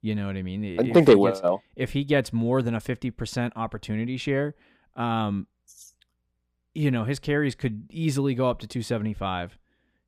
You know what I mean? I if think they will. If he gets more than a 50 percent opportunity share, um, you know his carries could easily go up to 275.